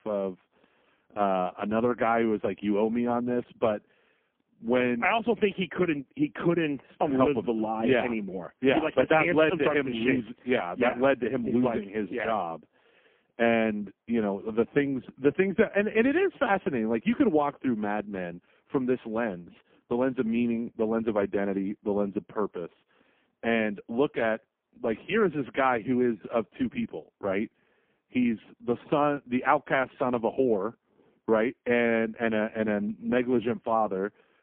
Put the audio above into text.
of uh, another guy who was like, "You owe me on this." But when I also think he couldn't, he couldn't help with the lie yeah. anymore. Yeah, he, like, his but that hands led him, to him to lose, yeah, yeah, that led to him He's losing like, his yeah. job. And you know the things, the things that, and and it is fascinating. Like you could walk through Mad Men from this lens, the lens of meaning, the lens of identity, the lens of purpose, and look at like here is this guy who is of two people, right? He's the son, the outcast son of a whore, right? And and a and a negligent father,